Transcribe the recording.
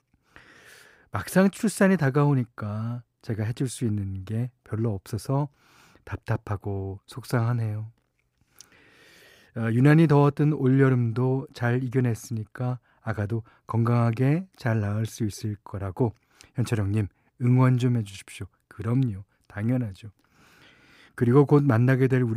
막상 출산이 다가오니까 제가 해줄 수 있는 게 별로 없어서 답답하고 속상하네요. 어, 유난히 더웠던 올여름도 잘 이겨냈으니까, 아가도 건강하게 잘 나을 수 있을 거라고, 현철형님, 응원 좀 해주십시오. 그럼요. 당연하죠. 그리고 곧 만나게 될